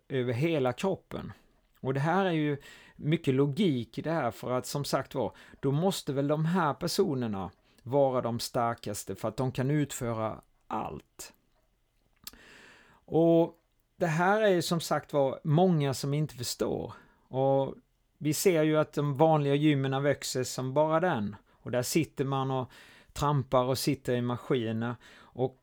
över hela kroppen. Och det här är ju mycket logik i det här för att som sagt var då måste väl de här personerna vara de starkaste för att de kan utföra allt. Och Det här är ju som sagt var många som inte förstår. Och Vi ser ju att de vanliga gymmen växer som bara den. Och Där sitter man och trampar och sitter i maskiner.